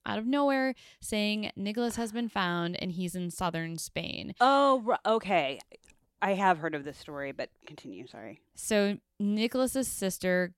out of nowhere saying, Nicholas has been found and he's in southern Spain. Oh, okay. I have heard of this story, but continue, sorry. So, Nicholas's sister